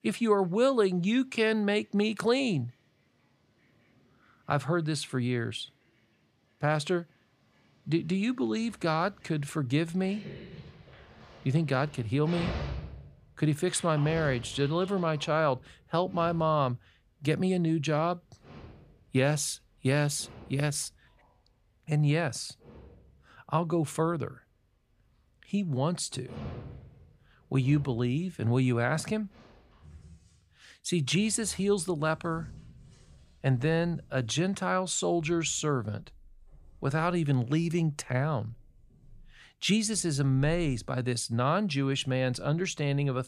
if you are willing, you can make me clean. I've heard this for years. Pastor, do, do you believe God could forgive me? Do you think God could heal me? Could He fix my marriage, deliver my child, help my mom, get me a new job? Yes, yes. Yes, and yes, I'll go further. He wants to. Will you believe and will you ask him? See, Jesus heals the leper and then a Gentile soldier's servant without even leaving town. Jesus is amazed by this non Jewish man's understanding of